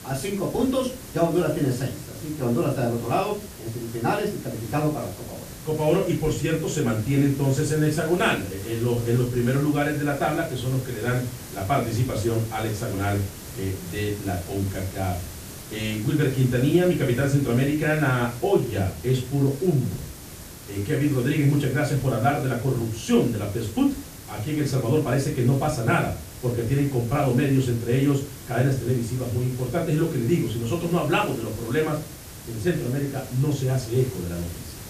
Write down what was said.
a cinco puntos ya Honduras tiene seis así que Honduras está del otro lado en semifinales y calificado para la Copa Oro Copa Oro y por cierto se mantiene entonces en la hexagonal eh, en los en los primeros lugares de la tabla que son los que le dan la participación al hexagonal eh, de la Concacaf eh, Wilber Quintanilla, mi capitán Centroamérica, en la olla es puro humo. Eh, Kevin Rodríguez, muchas gracias por hablar de la corrupción de la fast food. Aquí en el Salvador parece que no pasa nada porque tienen comprado medios, entre ellos cadenas televisivas muy importantes. Es lo que le digo. Si nosotros no hablamos de los problemas en Centroamérica, no se hace eco de la noticia.